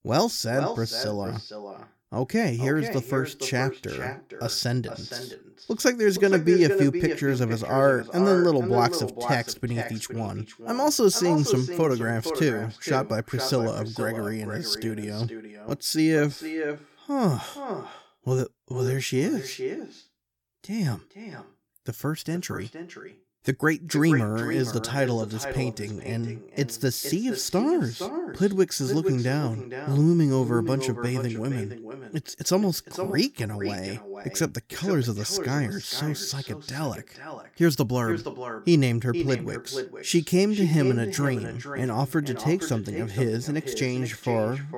Well said, Priscilla. Okay, here is the first chapter Ascendance. Looks like there's going to be a few pictures of his art and then little blocks of text beneath each one i'm also seeing some photographs too shot by priscilla of gregory in his studio let's see if huh well, th- well there she is damn the first entry the great dreamer is the title of this painting and it's the sea of stars Plidwix is looking down looming over a bunch of bathing women it's it's almost greek in a way except the colors of the sky are so psychedelic here's the blurb he named her plidwicks she came to him in a dream and offered to take something of his in exchange for